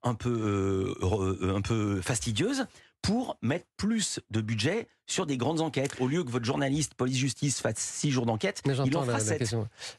un peu euh, un peu fastidieuse pour mettre plus de budget sur des grandes enquêtes au lieu que votre journaliste police justice fasse six jours d'enquête mais j'entends il en fera la, sept. la question